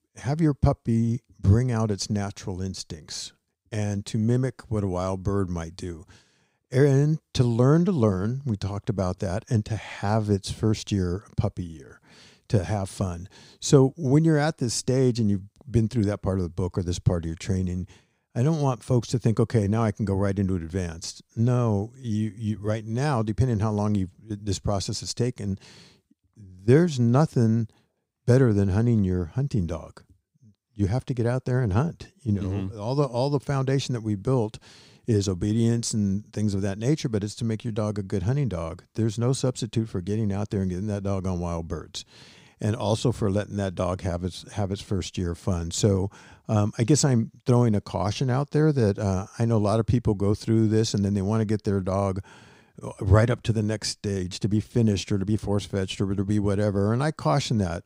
have your puppy bring out its natural instincts and to mimic what a wild bird might do. And to learn to learn, we talked about that, and to have its first year puppy year, to have fun. So when you're at this stage and you've been through that part of the book or this part of your training, I don't want folks to think, okay, now I can go right into it advanced. No, you, you right now, depending on how long you this process has taken. There's nothing better than hunting your hunting dog. You have to get out there and hunt. You know, mm-hmm. all the all the foundation that we built is obedience and things of that nature, but it's to make your dog a good hunting dog. There's no substitute for getting out there and getting that dog on wild birds. And also for letting that dog have its, have its first year of fun. So, um, I guess I'm throwing a caution out there that uh, I know a lot of people go through this and then they want to get their dog right up to the next stage to be finished or to be force fetched or to be whatever. And I caution that.